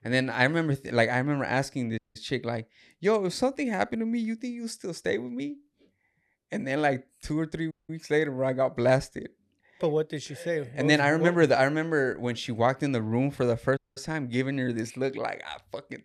And then I remember, th- like I remember asking this chick, like, "Yo, if something happened to me, you think you still stay with me?" And then like two or three weeks later, bro, I got blasted. But what did she say? What and then her, I remember, the, I remember when she walked in the room for the first time, giving her this look like I fucking